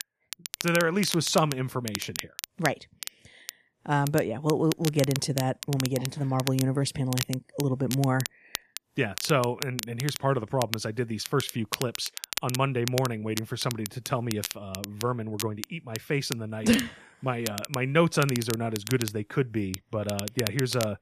So there at least was some information here. Right. Um, but yeah, we'll, we'll, we'll, get into that when we get into the Marvel Universe panel, I think a little bit more. Yeah. So, and, and here's part of the problem is I did these first few clips on Monday morning, waiting for somebody to tell me if, uh, vermin were going to eat my face in the night. my, uh, my notes on these are not as good as they could be, but, uh, yeah, here's, a uh,